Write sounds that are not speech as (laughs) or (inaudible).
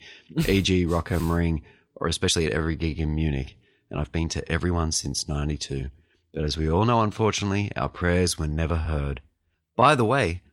e.g. Rock and Ring. (laughs) Or especially at every gig in Munich, and I've been to everyone since '92. But as we all know, unfortunately, our prayers were never heard. By the way,